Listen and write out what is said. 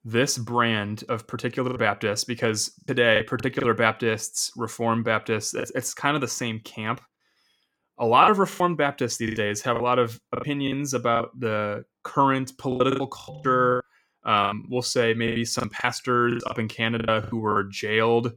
this brand of particular Baptists because today particular Baptists, Reformed Baptists, it's, it's kind of the same camp. A lot of Reformed Baptists these days have a lot of opinions about the current political culture. Um, we'll say maybe some pastors up in Canada who were jailed